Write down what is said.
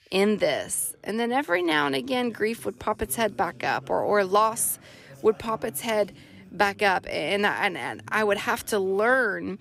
In this, and then every now and again, grief would pop its head back up, or, or loss would pop its head back up. And, and, and I would have to learn